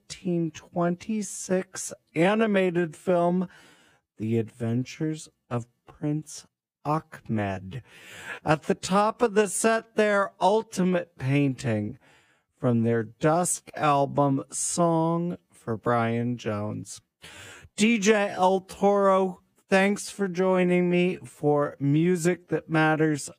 animated film The Adventures of Prince Ahmed. At the top of the set there, ultimate painting from their Dusk album, Song for Brian Jones. DJ El Toro. Thanks for joining me for Music That Matters